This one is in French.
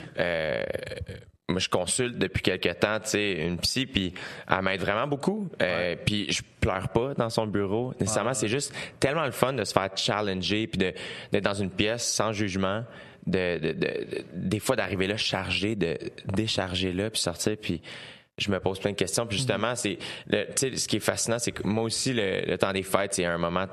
Euh, moi, je consulte depuis quelques temps tu sais, une psy, puis elle m'aide vraiment beaucoup. Ouais. Euh, puis je pleure pas dans son bureau. Nécessairement, voilà. c'est juste tellement le fun de se faire challenger puis de, d'être dans une pièce sans jugement. de, de, de Des fois, d'arriver là chargé, de ouais. décharger là, puis sortir, puis... Je me pose plein de questions. Puis justement, mmh. c'est, le, ce qui est fascinant, c'est que moi aussi, le, le temps des fêtes, c'est un moment